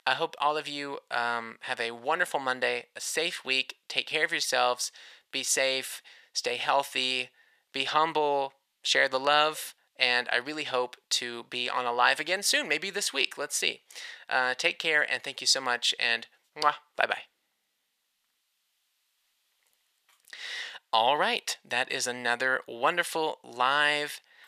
I hope all of you um, have a wonderful Monday, a safe week. Take care of yourselves. Be safe. Stay healthy. Be humble. Share the love. And I really hope to be on a live again soon, maybe this week. Let's see. Uh, take care and thank you so much. And bye bye. All right, that is another wonderful live